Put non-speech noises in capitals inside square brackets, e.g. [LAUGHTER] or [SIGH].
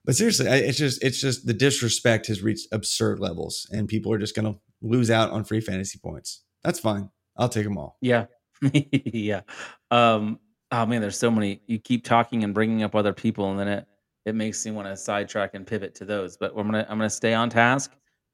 But seriously, I, it's just it's just the disrespect has reached absurd levels and people are just going to lose out on free fantasy points. That's fine. I'll take them all. Yeah. [LAUGHS] yeah. Um, oh man, there's so many you keep talking and bringing up other people and then it it makes me want to sidetrack and pivot to those, but we're going to I'm going to stay on task.